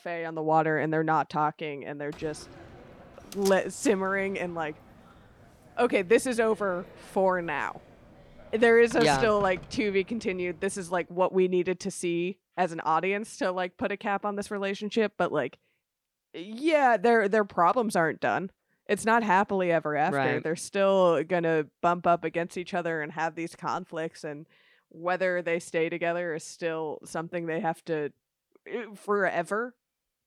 on the water and they're not talking and they're just lit- simmering and like, okay, this is over for now. There is a yeah. still like to be continued. This is like what we needed to see as an audience to like put a cap on this relationship. But like, yeah, their their problems aren't done. It's not happily ever after. Right. They're still going to bump up against each other and have these conflicts. And whether they stay together is still something they have to. Forever